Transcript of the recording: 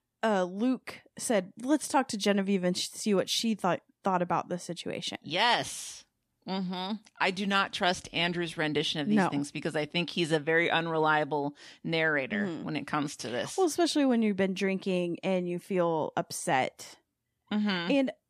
uh, Luke said, "Let's talk to Genevieve and see what she thought thought about the situation." Yes. Mm-hmm. I do not trust Andrew's rendition of these no. things because I think he's a very unreliable narrator mm-hmm. when it comes to this. Well, especially when you've been drinking and you feel upset. Uh-huh. and